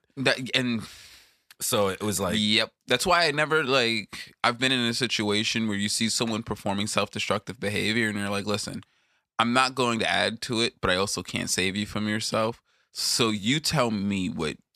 That, and. So it was like, yep. That's why I never like I've been in a situation where you see someone performing self-destructive behavior, and you're like, "Listen, I'm not going to add to it, but I also can't save you from yourself. So you tell me what